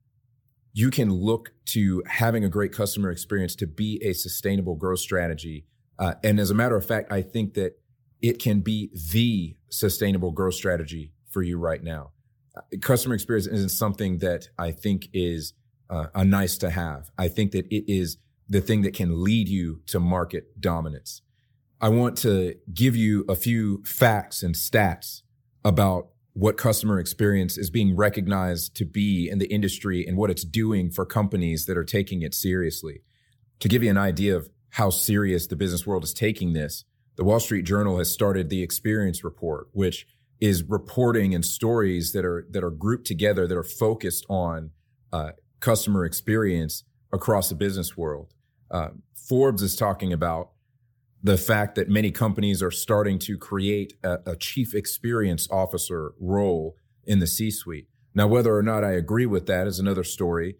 you can look to having a great customer experience to be a sustainable growth strategy. Uh, and as a matter of fact, i think that it can be the sustainable growth strategy for you right now. Uh, customer experience isn't something that I think is uh, a nice to have. I think that it is the thing that can lead you to market dominance. I want to give you a few facts and stats about what customer experience is being recognized to be in the industry and what it's doing for companies that are taking it seriously. To give you an idea of how serious the business world is taking this, the Wall Street Journal has started the experience report, which is reporting and stories that are that are grouped together that are focused on uh, customer experience across the business world. Uh, Forbes is talking about the fact that many companies are starting to create a, a chief experience officer role in the C-suite. Now, whether or not I agree with that is another story.